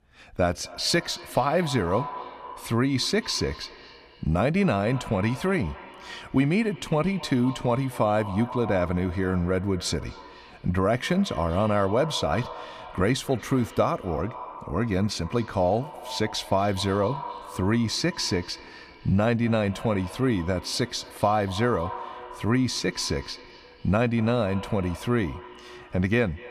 That's 650 650- 366 9923 we meet at 2225 euclid avenue here in redwood city and directions are on our website gracefultruth.org or again simply call 650-366 9923 that's 650 9923 and again